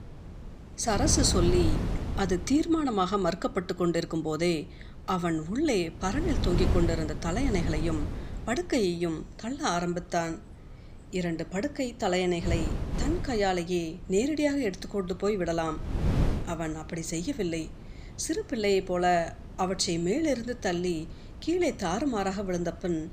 சரசு சொல்லி அது தீர்மானமாக மறுக்கப்பட்டு கொண்டிருக்கும் போதே அவன் உள்ளே பரணில் தொங்கிக் கொண்டிருந்த தலையணைகளையும் படுக்கையையும் தள்ள ஆரம்பித்தான் இரண்டு படுக்கை தலையணைகளை தன் கையாலேயே நேரடியாக எடுத்து கொண்டு போய் விடலாம் அவன் அப்படி செய்யவில்லை சிறு பிள்ளையைப் போல அவற்றை மேலிருந்து தள்ளி கீழே தாறுமாறாக விழுந்த பின்